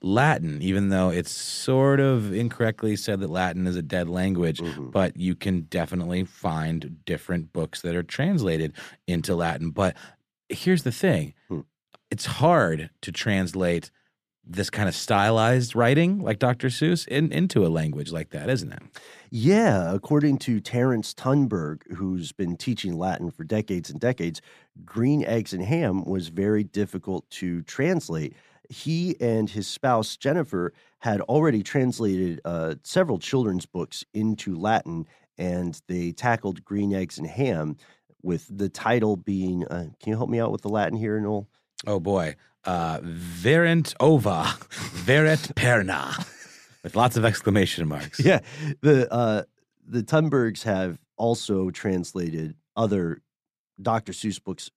Latin, even though it's sort of incorrectly said that Latin is a dead language, mm-hmm. but you can definitely find different books that are translated into Latin. But here's the thing mm. it's hard to translate this kind of stylized writing like Dr Seuss in, into a language like that isn't it yeah according to Terence Tunberg who's been teaching latin for decades and decades green eggs and ham was very difficult to translate he and his spouse Jennifer had already translated uh, several children's books into latin and they tackled green eggs and ham with the title being uh, can you help me out with the latin here and all oh boy uh, Verent ova, veret perna, with lots of exclamation marks. Yeah. The, uh, the Tunbergs have also translated other Dr. Seuss books